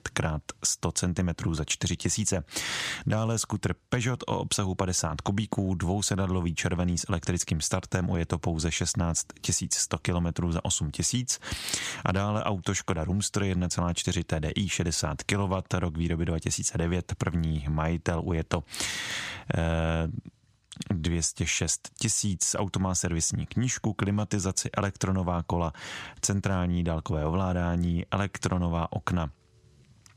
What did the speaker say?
x 100 cm za 4 tisíce. Dále skuter Peugeot o obsahu 50 kubíků, dvousedadlový červený s elektrickým startem, u je to pouze 16 100 km za 8 000. A dále auto Škoda Roomster 1,4 TDI 60 kW, rok výroby 2009, první majitel ujeto to. E- 206 tisíc, auto má servisní knížku, klimatizaci, elektronová kola, centrální dálkové ovládání, elektronová okna,